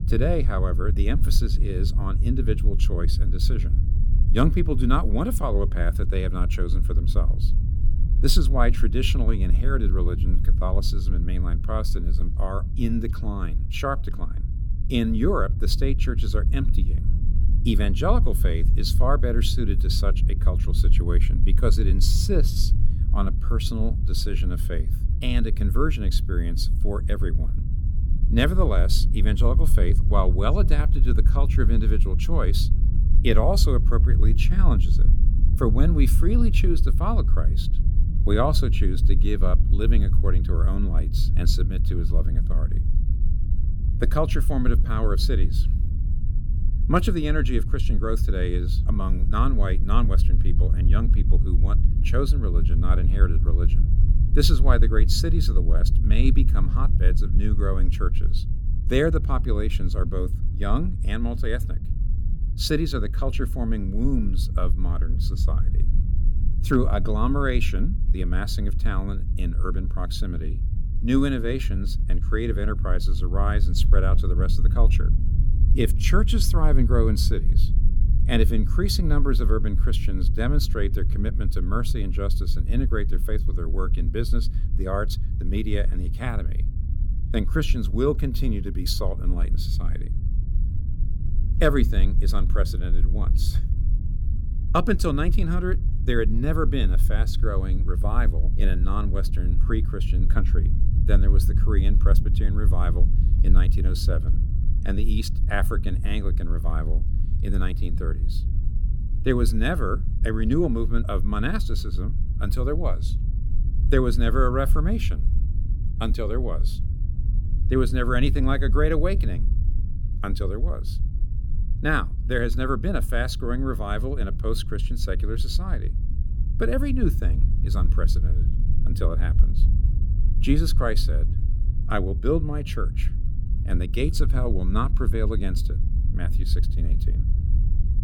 Today, however, the emphasis is on individual choice and decision. Young people do not want to follow a path that they have not chosen for themselves. This is why traditionally inherited religion, Catholicism, and mainline Protestantism, are in decline, sharp decline. In Europe, the state churches are emptying. Evangelical faith is far better suited to such a cultural situation because it insists on a personal decision of faith and a conversion experience for everyone. Nevertheless, evangelical faith, while well adapted to the culture of individual choice, it also appropriately challenges it. For when we freely choose to follow Christ, we also choose to give up living according to our own lights and submit to his loving authority. The culture formative power of cities. Much of the energy of Christian growth today is among non white, non Western people and young people who want chosen religion, not inherited religion. This is why the great cities of the West may become hotbeds of new growing churches. There, the populations are both young and multi ethnic. Cities are the culture forming wombs of modern society. Through agglomeration, the amassing of talent in urban proximity, new innovations and creative enterprises arise and spread out to the rest of the culture. If churches thrive and grow in cities, and if increasing numbers of urban Christians demonstrate their commitment to mercy and justice and integrate their faith with their work in business, the arts, the media, and the academy, then Christians will continue to be salt and light in society. Everything is unprecedented once. Up until 1900, there had never been a fast growing revival in a non Western pre Christian country. Then there was the Korean Presbyterian Revival in 1907 and the East African Anglican Revival. In the 1930s, there was never a renewal movement of monasticism until there was. There was never a reformation until there was. There was never anything like a great awakening until there was. Now, there has never been a fast growing revival in a post Christian secular society, but every new thing is unprecedented until it happens. Jesus Christ said, I will build my church, and the gates of hell will not prevail against it. Matthew 16, 18.